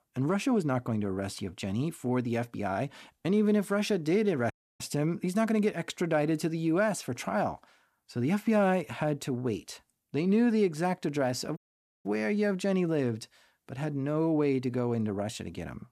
and Russia was not going to arrest Yevgeny for the FBI. And even if Russia did arrest him, he's not going to get extradited to the US for trial. So the FBI had to wait. They knew the exact address of where Yevgeny lived, but had no way to go into Russia to get him.